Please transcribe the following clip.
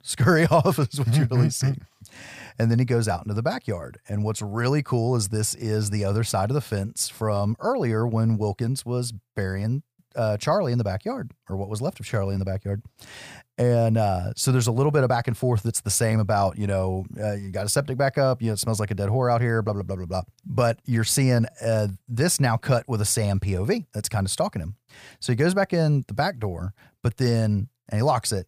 scurry off is what you really see and then he goes out into the backyard and what's really cool is this is the other side of the fence from earlier when wilkins was burying uh, Charlie in the backyard, or what was left of Charlie in the backyard. And uh, so there's a little bit of back and forth that's the same about, you know, uh, you got a septic backup, you know, it smells like a dead whore out here, blah, blah, blah, blah, blah. But you're seeing uh, this now cut with a Sam POV that's kind of stalking him. So he goes back in the back door, but then, and he locks it,